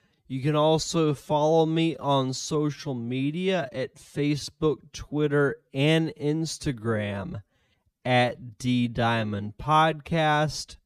You can also follow me on social media at Facebook, Twitter, and Instagram at D Diamond Podcast.